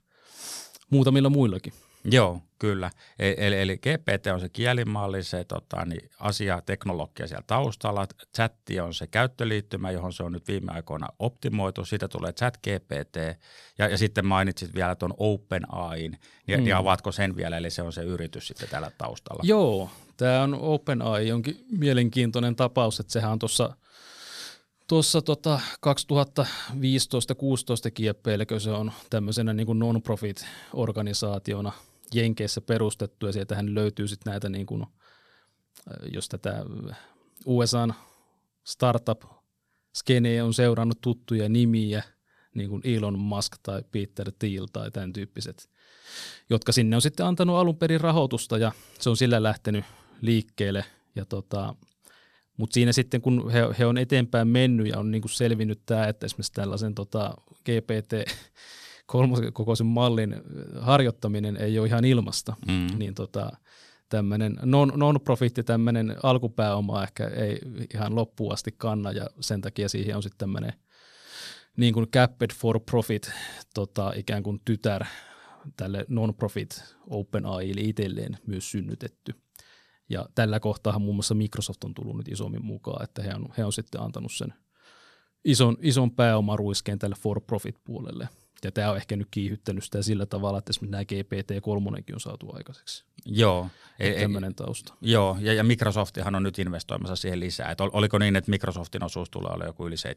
muutamilla muillakin. Joo, kyllä. Eli, eli, GPT on se kielimalli, se tota, niin asia, siellä taustalla. chat on se käyttöliittymä, johon se on nyt viime aikoina optimoitu. Siitä tulee chat GPT. Ja, ja sitten mainitsit vielä tuon OpenAI, niin, hmm. avaatko sen vielä, eli se on se yritys sitten tällä taustalla. Joo, tämä on OpenAI, jonkin mielenkiintoinen tapaus, että sehän on tuossa tuossa tota, 2015-16 se on tämmöisenä niin non-profit organisaationa jenkeissä perustettu, ja Sieltähän löytyy sitten näitä, niin kun, jos tätä USA startup skenee on seurannut tuttuja nimiä, niin kuin Elon Musk tai Peter Thiel tai tämän tyyppiset, jotka sinne on sitten antanut alun perin rahoitusta ja se on sillä lähtenyt liikkeelle. Tota, Mutta siinä sitten, kun he, he on eteenpäin mennyt ja on niin selvinnyt tämä, että esimerkiksi tällaisen tota, GPT kolmaskokoisen mallin harjoittaminen ei ole ihan ilmasta. Mm. Niin tota, tämmöinen non, non-profit ja tämmöinen alkupääoma ehkä ei ihan loppuasti kanna, ja sen takia siihen on sitten tämmöinen niin kuin capped for profit tota, ikään kuin tytär tälle non-profit open AI, eli itselleen myös synnytetty. Ja tällä kohtaa muun muassa Microsoft on tullut nyt isommin mukaan, että he on, he on sitten antanut sen ison, ison pääomaruiskeen tälle for profit puolelle. Ja tämä on ehkä nyt kiihyttänyt sitä sillä tavalla, että esimerkiksi nämä GPT-3 on saatu aikaiseksi. Joo. E, tausta. Joo, ja, ja on nyt investoimassa siihen lisää. Et oliko niin, että Microsoftin osuus tulee olemaan joku yli